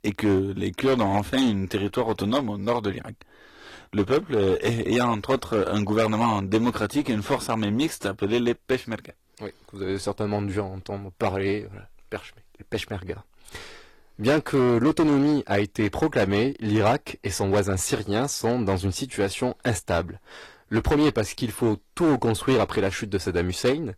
et que les Kurdes ont enfin une territoire autonome au nord de l'Irak. Le peuple ayant entre autres un gouvernement démocratique et une force armée mixte appelée les Peshmerga. Oui, que vous avez certainement dû entendre parler, voilà. le Peshmerga. Bien que l'autonomie a été proclamée, l'Irak et son voisin syrien sont dans une situation instable. Le premier parce qu'il faut tout reconstruire après la chute de Saddam Hussein.